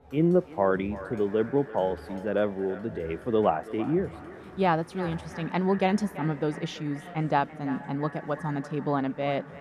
in the party to the liberal policies that have ruled the day for the last eight years. Yeah, that's really interesting. And we'll get into some of those issues in depth and, and look at what's on the table in a bit.